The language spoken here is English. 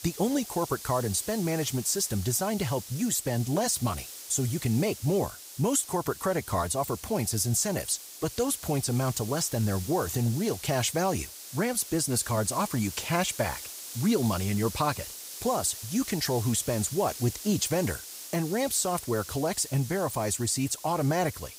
the only corporate card and spend management system designed to help you spend less money so you can make more most corporate credit cards offer points as incentives but those points amount to less than their worth in real cash value ramp's business cards offer you cash back real money in your pocket plus you control who spends what with each vendor and RAMP software collects and verifies receipts automatically,